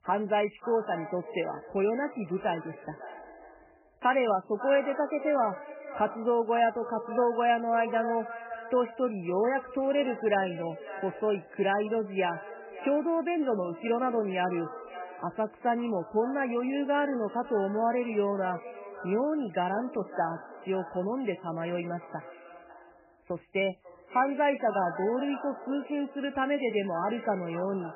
犯罪志向者にとってはこよなき舞台でした。彼はそこへ出かけては、活動小屋と活動小屋の間の人一人ようやく通れるくらいの細い暗い路地や共同便所の後ろなどにある浅草にもこんな余裕があるのかと思われるような妙にガランとした空き地を好んで彷徨いました。そして犯罪者が同類と通信するためででもあるかのように、